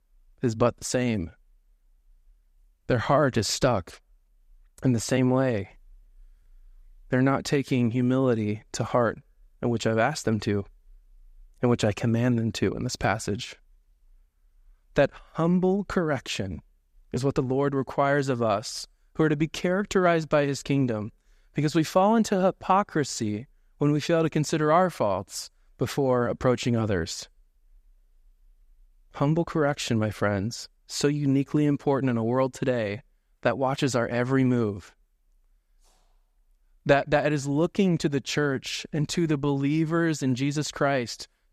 is but the same. Their heart is stuck in the same way. They're not taking humility to heart, in which I've asked them to, in which I command them to in this passage. That humble correction is what the Lord requires of us who are to be characterized by His kingdom, because we fall into hypocrisy when we fail to consider our faults before approaching others. Humble correction, my friends. So uniquely important in a world today that watches our every move. That it that is looking to the church and to the believers in Jesus Christ